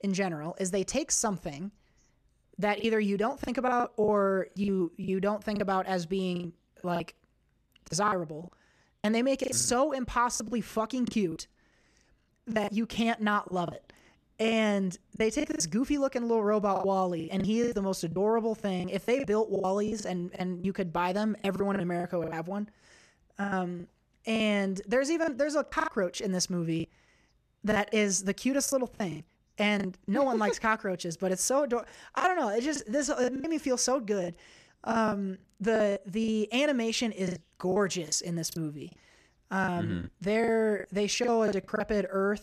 in general is they take something that either you don't think about or you you don't think about as being like desirable and they make it mm-hmm. so impossibly fucking cute that you can't not love it and they take this goofy looking little robot wally and he is the most adorable thing if they built wallys and, and you could buy them everyone in america would have one um, and there's even there's a cockroach in this movie that is the cutest little thing and no one likes cockroaches, but it's so adorable. I don't know. It just, this, it made me feel so good. Um, the, the animation is gorgeous in this movie. Um, mm-hmm. they they show a decrepit